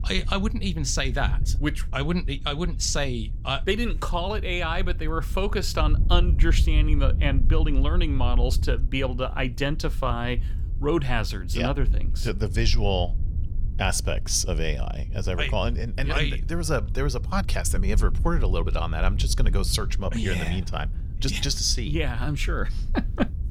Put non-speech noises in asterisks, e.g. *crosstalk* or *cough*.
I, I wouldn't even say that. Which I wouldn't. I wouldn't say uh, they didn't call it AI, but they were focused on understanding the and building learning models to be able to identify road hazards yeah, and other things. The visual aspects of AI, as I recall, I, and, and, and, I, and there was a there was a podcast that may have reported a little bit on that. I'm just going to go search them up here yeah, in the meantime, just yes. just to see. Yeah, I'm sure. *laughs*